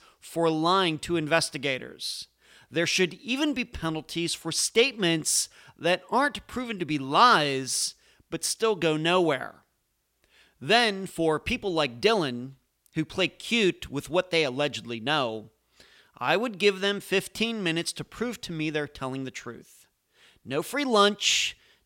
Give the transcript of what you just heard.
for lying to investigators. There should even be penalties for statements that aren't proven to be lies but still go nowhere. Then, for people like Dylan, who play cute with what they allegedly know, I would give them 15 minutes to prove to me they're telling the truth. No free lunch,